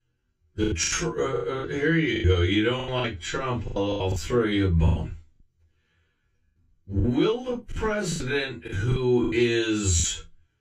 The tr- uh, here you go. You don't like Trump? I'll, I'll throw you a bone. Will the president who is,